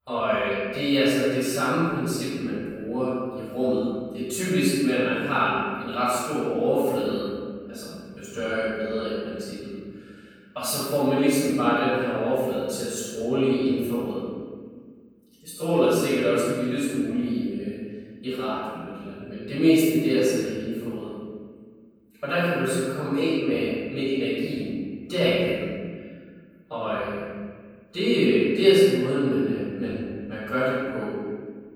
Og det er altså det samme princip man bruger i rummet Det er typisk med at man har en ret stor overflade Altså jo større jo bedre i princippet Og så får man ligesom bare den her overflade Til at stråle i infrarød Det stråler sikkert også en lille smule i radio eller et eller andet, Men det meste det er så altså i infrarød og der kan du så komme af med, med energien derigennem. Og øh, det, det er så måden, man, man, man gør det på.